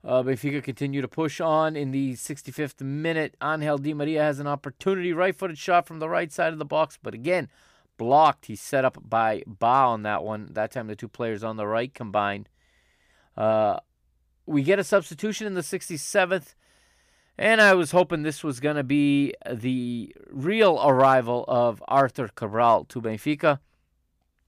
Uh, but if you could continue to push on in the 65th minute, Anhel Di Maria has an opportunity. Right footed shot from the right side of the box, but again. Blocked. He set up by Ba on that one. That time the two players on the right combined. Uh, we get a substitution in the 67th, and I was hoping this was going to be the real arrival of Arthur Cabral to Benfica,